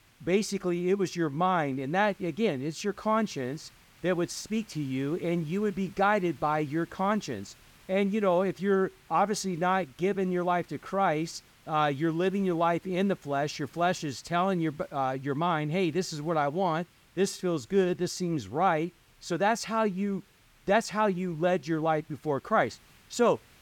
basically it was your mind and that again it's your conscience that would speak to you and you would be guided by your conscience and you know if you're obviously not giving your life to christ uh, you're living your life in the flesh. Your flesh is telling your uh, your mind, "Hey, this is what I want. This feels good. This seems right." So that's how you that's how you led your life before Christ. So